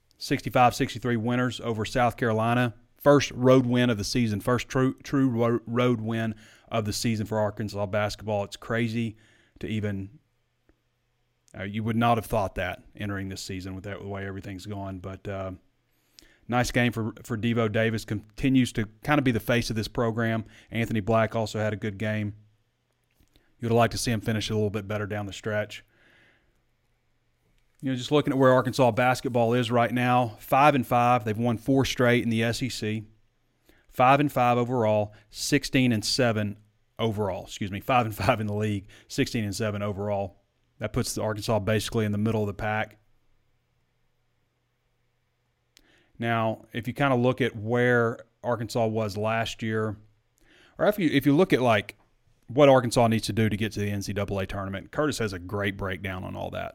63 winners over South Carolina. First road win of the season. First true, true road win of the season for Arkansas basketball. It's crazy to even. Uh, you would not have thought that entering this season with the way everything's gone, but. Uh, nice game for, for devo davis continues to kind of be the face of this program anthony black also had a good game you'd like to see him finish a little bit better down the stretch you know just looking at where arkansas basketball is right now five and five they've won four straight in the sec five and five overall 16 and seven overall excuse me five and five in the league 16 and seven overall that puts the arkansas basically in the middle of the pack Now, if you kinda of look at where Arkansas was last year, or if you if you look at like what Arkansas needs to do to get to the NCAA tournament, Curtis has a great breakdown on all that,